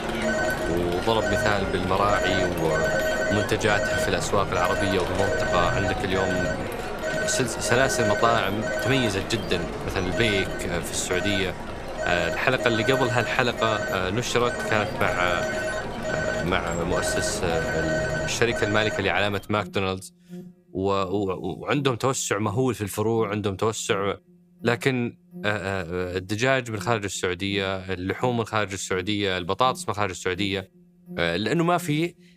وضرب مثال بالمراعي ومنتجاتها في الاسواق العربيه وفي المنطقه، عندك اليوم سلسل سلاسل مطاعم تميزت جدا مثلا البيك في السعوديه، الحلقه اللي قبل هالحلقه نشرت كانت مع مع مؤسس الشركه المالكه لعلامه ماكدونالدز وعندهم توسع مهول في الفروع عندهم توسع لكن الدجاج من خارج السعوديه اللحوم من خارج السعوديه البطاطس من خارج السعوديه لانه ما في